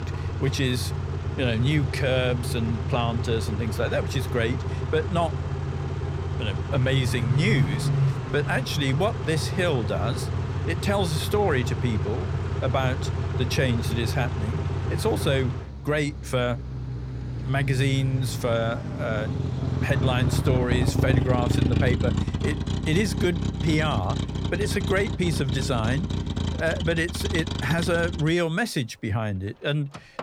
which is you know new curbs and planters and things like that, which is great, but not you know, amazing news. But actually what this hill does, it tells a story to people. About the change that is happening, it's also great for magazines, for uh, headline stories, photographs in the paper. It it is good PR, but it's a great piece of design. Uh, but it's it has a real message behind it, and